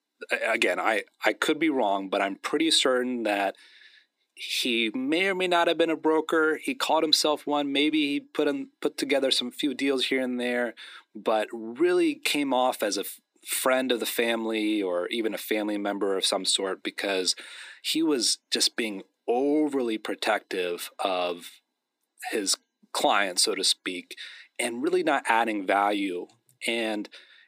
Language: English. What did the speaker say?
again, I, I could be wrong, but I'm pretty certain that he may or may not have been a broker. He called himself one. Maybe he put in, put together some few deals here and there, but really came off as a Friend of the family, or even a family member of some sort, because he was just being overly protective of his client, so to speak, and really not adding value. and